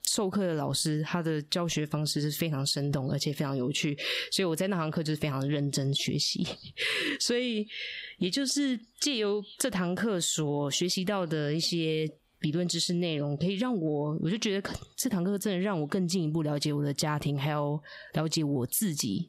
授课的老师，他的教学方式是非常生动，而且非常有趣。所以我在那堂课就是非常认真学习。所以也就是借由这堂课所学习到的一些理论知识内容，可以让我，我就觉得这堂课真的让我更进一步了解我的家庭，还有。了解我自己